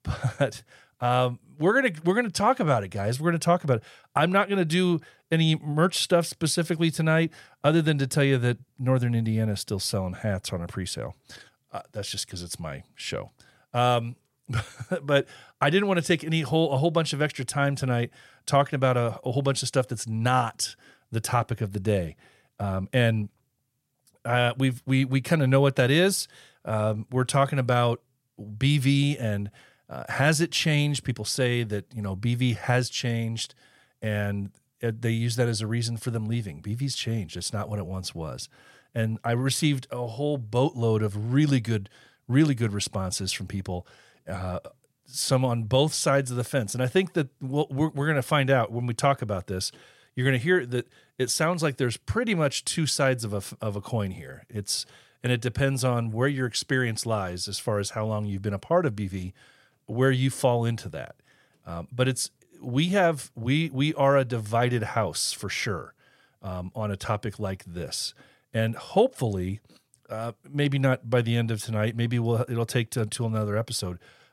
but um, we're gonna we're gonna talk about it, guys. We're gonna talk about it. I'm not gonna do any merch stuff specifically tonight, other than to tell you that Northern Indiana is still selling hats on a pre-sale. presale. Uh, that's just because it's my show. Um, but I didn't want to take any whole a whole bunch of extra time tonight talking about a a whole bunch of stuff that's not the topic of the day, um, and. Uh, we've we we kind of know what that is. Um, we're talking about BV and uh, has it changed? People say that you know BV has changed, and it, they use that as a reason for them leaving. BV's changed; it's not what it once was. And I received a whole boatload of really good, really good responses from people, uh, some on both sides of the fence. And I think that we we're, we're going to find out when we talk about this. You're going to hear that it sounds like there's pretty much two sides of a of a coin here. It's and it depends on where your experience lies as far as how long you've been a part of BV, where you fall into that. Um, but it's we have we we are a divided house for sure um, on a topic like this. And hopefully, uh, maybe not by the end of tonight. Maybe we'll it'll take until another episode.